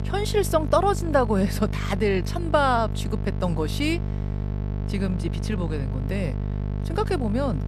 현실성 떨어진다고 해서 다들 찬밥 취급했던 것이 지금 이제 빛을 보게 된 건데 생각해보면